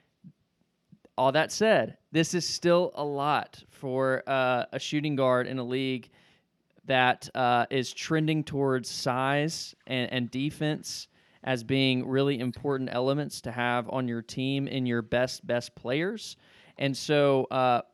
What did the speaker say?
All that said, this is still a lot for uh, a shooting guard in a league that uh, is trending towards size and, and defense as being really important elements to have on your team in your best, best players. And so uh,